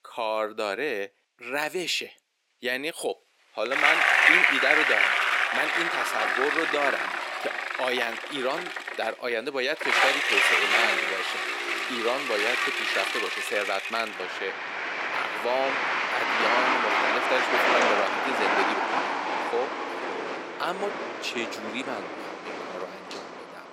کار داره روشه یعنی خب حالا من این ایده رو دارم من این تصور رو دارم که آین... ایران در آینده باید کشوری توسعهمند مند باشه ایران باید که پیشرفته باشه ثروتمند باشه اقوام ادیان مختلف درش بتونن به راحتی زندگی بکنن خب خب اما چه جوری من میخوام این کار رو انجام بدم